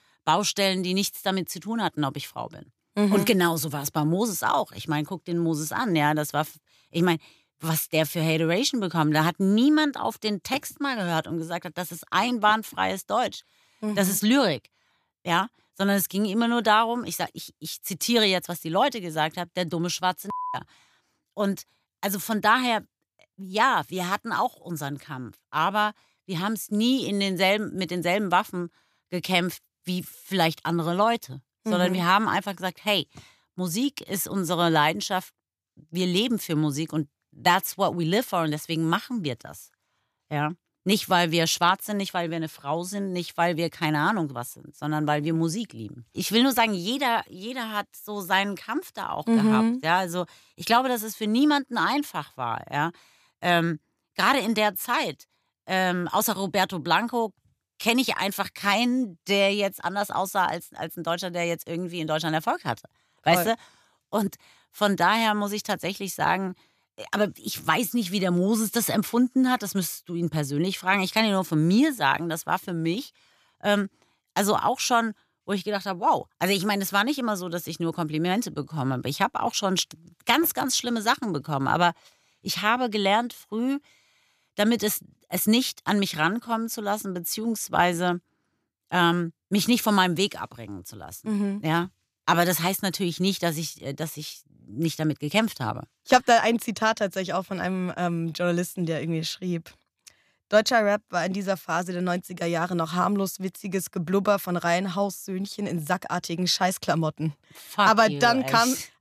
Baustellen, die nichts damit zu tun hatten, ob ich Frau bin. Mhm. Und genauso war es bei Moses auch. Ich meine, guck den Moses an, ja, das war, ich meine, was der für Hateration bekommen? Da hat niemand auf den Text mal gehört und gesagt, hat, das ist einwandfreies Deutsch, mhm. das ist lyrik, ja, sondern es ging immer nur darum. Ich, sag, ich ich zitiere jetzt, was die Leute gesagt haben, der dumme schwarze und also von daher ja, wir hatten auch unseren Kampf, aber wir haben es nie in denselben mit denselben Waffen gekämpft wie vielleicht andere Leute, sondern mhm. wir haben einfach gesagt, hey, Musik ist unsere Leidenschaft, wir leben für Musik und that's what we live for und deswegen machen wir das. Ja. Nicht, weil wir schwarz sind, nicht weil wir eine Frau sind, nicht weil wir keine Ahnung was sind, sondern weil wir Musik lieben. Ich will nur sagen, jeder, jeder hat so seinen Kampf da auch mhm. gehabt. Ja? Also ich glaube, dass es für niemanden einfach war. Ja? Ähm, gerade in der Zeit, ähm, außer Roberto Blanco, kenne ich einfach keinen, der jetzt anders aussah als, als ein Deutscher, der jetzt irgendwie in Deutschland Erfolg hatte. Cool. Weißt du? Und von daher muss ich tatsächlich sagen, aber ich weiß nicht, wie der Moses das empfunden hat, das müsstest du ihn persönlich fragen. Ich kann dir nur von mir sagen, das war für mich, ähm, also auch schon, wo ich gedacht habe, wow. Also ich meine, es war nicht immer so, dass ich nur Komplimente bekomme. Ich habe auch schon ganz, ganz schlimme Sachen bekommen. Aber ich habe gelernt früh, damit es, es nicht an mich rankommen zu lassen, beziehungsweise ähm, mich nicht von meinem Weg abbringen zu lassen, mhm. ja. Aber das heißt natürlich nicht, dass ich, dass ich nicht damit gekämpft habe. Ich habe da ein Zitat tatsächlich auch von einem ähm, Journalisten, der irgendwie schrieb: Deutscher Rap war in dieser Phase der 90er Jahre noch harmlos witziges Geblubber von Reihenhaussöhnchen in sackartigen Scheißklamotten. Fuck aber you, dann echt. kam